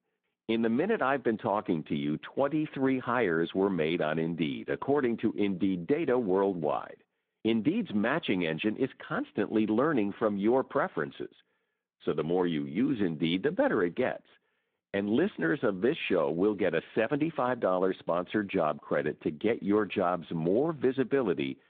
In the minute I've been talking to you, 23 hires were made on Indeed, according to Indeed Data Worldwide. Indeed's matching engine is constantly learning from your preferences. So the more you use Indeed, the better it gets. And listeners of this show will get a $75 sponsored job credit to get your jobs more visibility